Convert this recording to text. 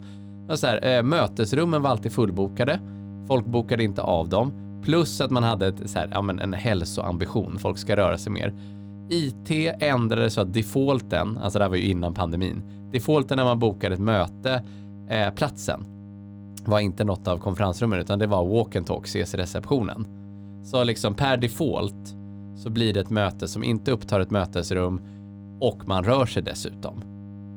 Så här, mötesrummen var alltid fullbokade, folk bokade inte av dem, plus att man hade ett, så här, en hälsoambition, folk ska röra sig mer. IT ändrades så att defaulten, alltså det här var ju innan pandemin, Defaulten när man bokar ett möte, eh, platsen, var inte något av konferensrummen utan det var walk-and-talks i receptionen. Så liksom per default så blir det ett möte som inte upptar ett mötesrum och man rör sig dessutom.